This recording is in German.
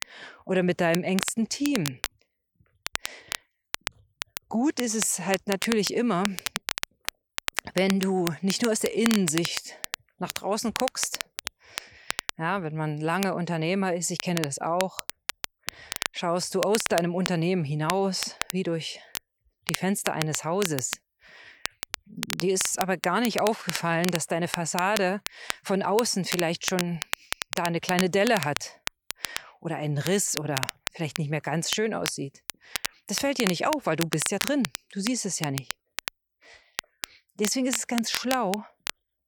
Oder mit deinem engsten Team. Gut ist es halt natürlich immer. Wenn du nicht nur aus der Innensicht nach draußen guckst, ja, wenn man lange Unternehmer ist, ich kenne das auch, schaust du aus deinem Unternehmen hinaus wie durch die Fenster eines Hauses. Dir ist aber gar nicht aufgefallen, dass deine Fassade von außen vielleicht schon da eine kleine Delle hat oder einen Riss oder vielleicht nicht mehr ganz schön aussieht. Das fällt dir nicht auf, weil du bist ja drin. Du siehst es ja nicht. Deswegen ist es ganz schlau,